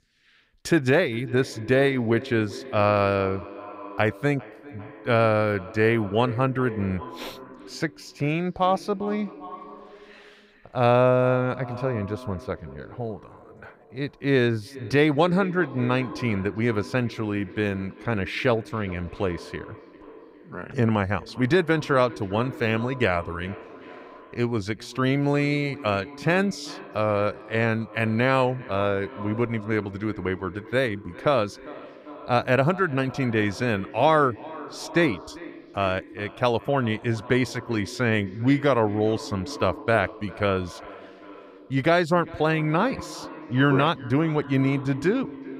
today this day which is uh, I think uh, day one hundred and. 16 possibly. Uh I can tell you in just one second here. Hold on. It is day 119 that we have essentially been kind of sheltering in place here. Right. In my house. We did venture out to one family gathering. It was extremely uh tense uh and and now uh we wouldn't even be able to do it the way we're today because uh, at 119 days in our state uh, California is basically saying we gotta roll some stuff back because you guys aren't playing nice. You're right. not doing what you need to do,